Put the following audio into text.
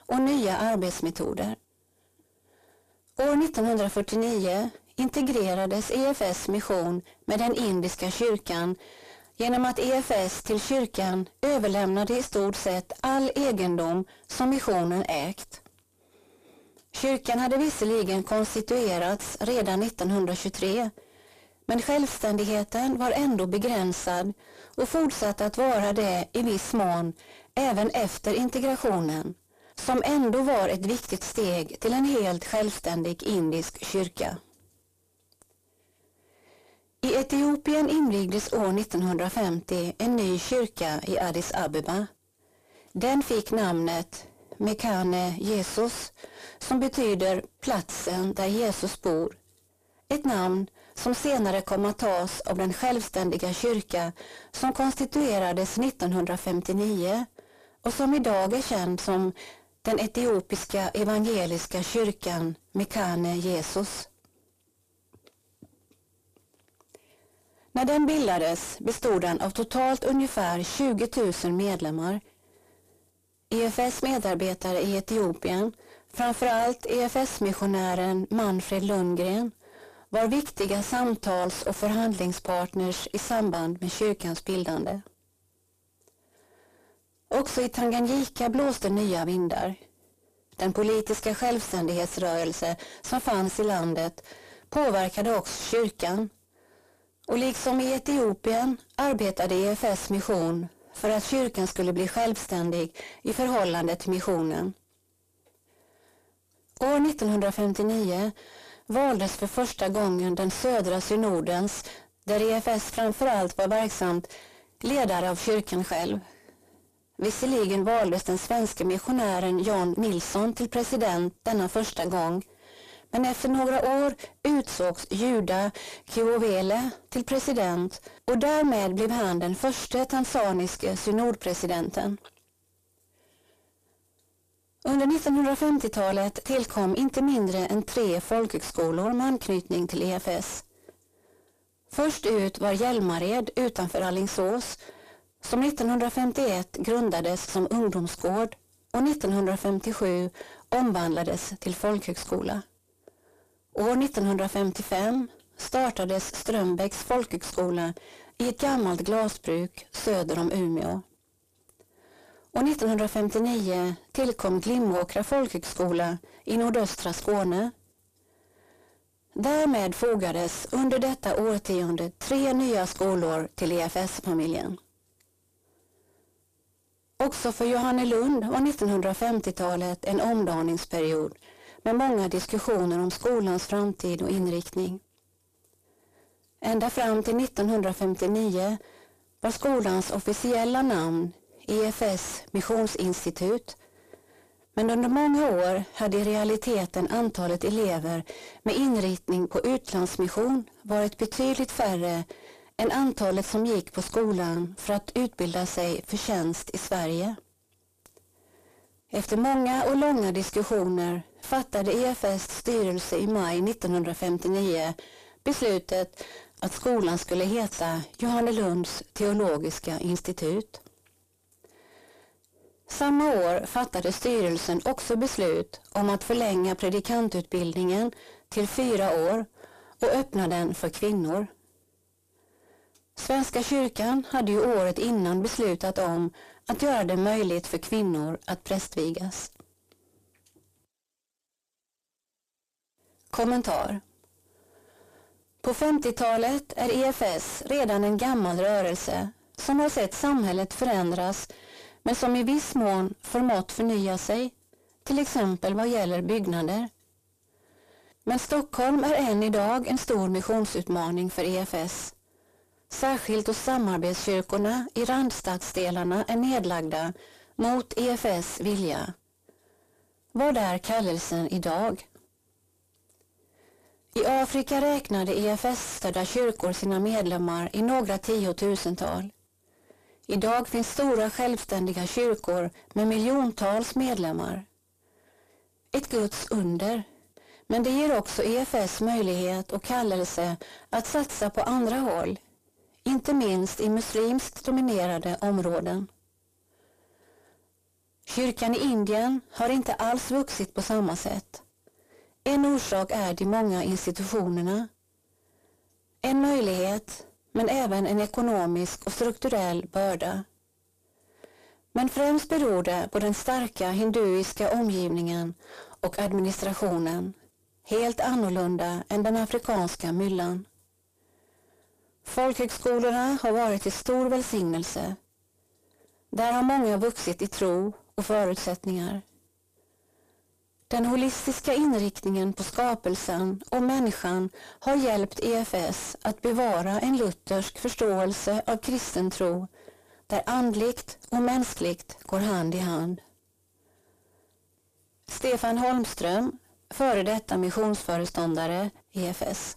och nya arbetsmetoder. År 1949 integrerades EFS mission med den indiska kyrkan genom att EFS till kyrkan överlämnade i stort sett all egendom som missionen ägt. Kyrkan hade visserligen konstituerats redan 1923 men självständigheten var ändå begränsad och fortsatte att vara det i viss mån även efter integrationen som ändå var ett viktigt steg till en helt självständig indisk kyrka. I Etiopien invigdes år 1950 en ny kyrka i Addis Abeba. Den fick namnet Mekane Jesus, som betyder platsen där Jesus bor. Ett namn som senare kom att tas av den självständiga kyrka som konstituerades 1959 och som idag är känd som den etiopiska evangeliska kyrkan Mekane Jesus. När den bildades bestod den av totalt ungefär 20 000 medlemmar EFS medarbetare i Etiopien, framförallt EFS-missionären Manfred Lundgren var viktiga samtals och förhandlingspartners i samband med kyrkans bildande. Också i Tanganyika blåste nya vindar. Den politiska självständighetsrörelse som fanns i landet påverkade också kyrkan. Och liksom i Etiopien arbetade EFS mission för att kyrkan skulle bli självständig i förhållande till missionen. År 1959 valdes för första gången den södra synodens där EFS framför allt var verksamt, ledare av kyrkan själv. Visserligen valdes den svenska missionären Jan Nilsson till president denna första gång men efter några år utsågs Juda Kyvöwele till president och därmed blev han den första tanzaniske synodpresidenten. Under 1950-talet tillkom inte mindre än tre folkhögskolor med anknytning till EFS. Först ut var Hjälmared utanför Allingsås, som 1951 grundades som ungdomsgård och 1957 omvandlades till folkhögskola. År 1955 startades Strömbäcks folkhögskola i ett gammalt glasbruk söder om Umeå. År 1959 tillkom Glimåkra folkhögskola i nordöstra Skåne. Därmed fogades under detta årtionde tre nya skolor till EFS-familjen. Också för Johanne Lund var 1950-talet en omdaningsperiod med många diskussioner om skolans framtid och inriktning. Ända fram till 1959 var skolans officiella namn EFS Missionsinstitut. Men under många år hade i realiteten antalet elever med inriktning på utlandsmission varit betydligt färre än antalet som gick på skolan för att utbilda sig för tjänst i Sverige. Efter många och långa diskussioner fattade EFS styrelse i maj 1959 beslutet att skolan skulle heta Johanne Lunds teologiska institut. Samma år fattade styrelsen också beslut om att förlänga predikantutbildningen till fyra år och öppna den för kvinnor. Svenska kyrkan hade ju året innan beslutat om att göra det möjligt för kvinnor att prästvigas. Kommentar på 50-talet är EFS redan en gammal rörelse som har sett samhället förändras men som i viss mån förmått förnya sig, till exempel vad gäller byggnader. Men Stockholm är än idag en stor missionsutmaning för EFS. Särskilt hos samarbetskyrkorna i randstadsdelarna är nedlagda mot EFS vilja. Vad är kallelsen idag? I Afrika räknade EFS-stödda kyrkor sina medlemmar i några tiotusental. Idag finns stora självständiga kyrkor med miljontals medlemmar. Ett guds under, men det ger också EFS möjlighet och kallelse att satsa på andra håll, inte minst i muslimskt dominerade områden. Kyrkan i Indien har inte alls vuxit på samma sätt. En orsak är de många institutionerna. En möjlighet, men även en ekonomisk och strukturell börda. Men främst beror det på den starka hinduiska omgivningen och administrationen, helt annorlunda än den afrikanska myllan. Folkhögskolorna har varit i stor välsignelse. Där har många vuxit i tro och förutsättningar. Den holistiska inriktningen på skapelsen och människan har hjälpt EFS att bevara en luthersk förståelse av kristen tro där andligt och mänskligt går hand i hand. Stefan Holmström, före detta missionsföreståndare, EFS.